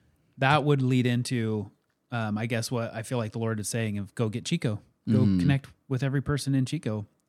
That would lead into um I guess what I feel like the Lord is saying of go get Chico. Go mm-hmm. connect with every person in Chico